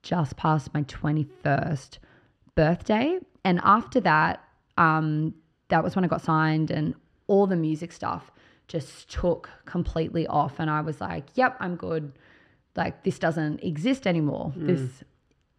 just past my 21st birthday. And after that, um, that was when I got signed, and all the music stuff just took completely off. And I was like, yep, I'm good. Like, this doesn't exist anymore. Mm. This